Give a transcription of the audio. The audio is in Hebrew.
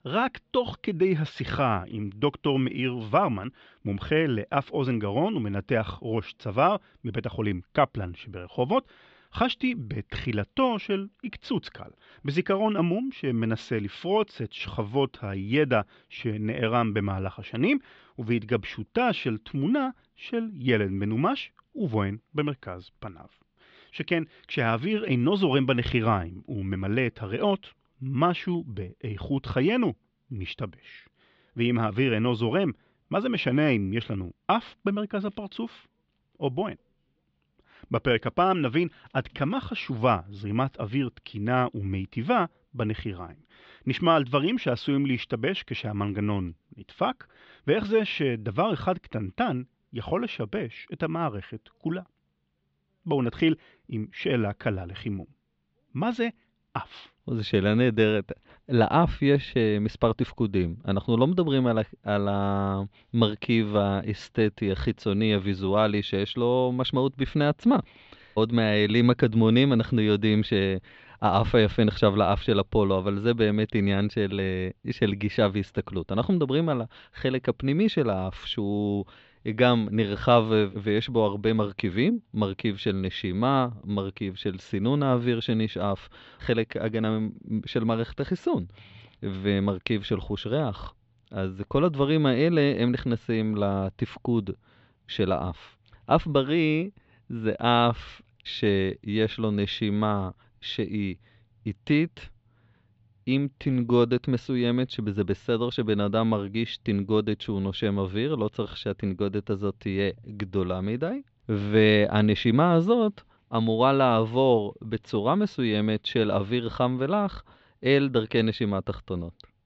רק תוך כדי השיחה עם דוקטור מאיר ורמן, מומחה לאף אוזן גרון ומנתח ראש צוואר, מבית החולים קפלן שברחובות, חשתי בתחילתו של עקצוץ קל, בזיכרון עמום שמנסה לפרוץ את שכבות הידע שנערם במהלך השנים, ובהתגבשותה של תמונה של ילד מנומש ובוהן במרכז פניו. שכן כשהאוויר אינו זורם בנחיריים וממלא את הריאות, משהו באיכות חיינו משתבש ואם האוויר אינו זורם, מה זה משנה אם יש לנו אף במרכז הפרצוף או בוהן? בפרק הפעם נבין עד כמה חשובה זרימת אוויר תקינה ומיטיבה בנחיריים, נשמע על דברים שעשויים להשתבש כשהמנגנון נדפק, ואיך זה שדבר אחד קטנטן יכול לשבש את המערכת כולה. בואו נתחיל עם שאלה קלה לחימום. מה זה אף? זו שאלה נהדרת. לאף יש מספר תפקודים. אנחנו לא מדברים על, ה- על המרכיב האסתטי, החיצוני, הוויזואלי, שיש לו משמעות בפני עצמה. עוד מהאלים הקדמונים אנחנו יודעים שהאף היפה נחשב לאף של אפולו, אבל זה באמת עניין של, של גישה והסתכלות. אנחנו מדברים על החלק הפנימי של האף שהוא... גם נרחב ויש בו הרבה מרכיבים, מרכיב של נשימה, מרכיב של סינון האוויר שנשאף, חלק הגנה של מערכת החיסון, ומרכיב של חוש ריח. אז כל הדברים האלה, הם נכנסים לתפקוד של האף. אף בריא זה אף שיש לו נשימה שהיא איטית. עם תנגודת מסוימת, שזה בסדר שבן אדם מרגיש תנגודת שהוא נושם אוויר, לא צריך שהתנגודת הזאת תהיה גדולה מדי, והנשימה הזאת אמורה לעבור בצורה מסוימת של אוויר חם ולח אל דרכי נשימה תחתונות.